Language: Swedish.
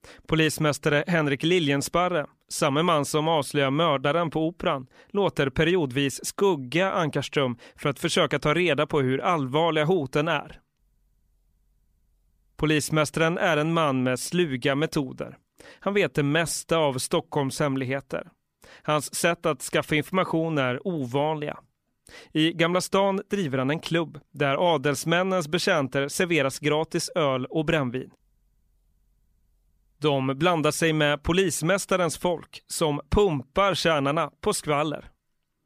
Polismästare Henrik Liljensparre, samma man som avslöjar mördaren på Operan, låter periodvis skugga Ankarström för att försöka ta reda på hur allvarliga hoten är. Polismästaren är en man med sluga metoder. Han vet det mesta av Stockholms hemligheter. Hans sätt att skaffa information är ovanliga. I Gamla stan driver han en klubb där adelsmännens betjänter serveras gratis öl och brännvin. De blandar sig med Polismästarens folk som pumpar kärnorna på skvaller.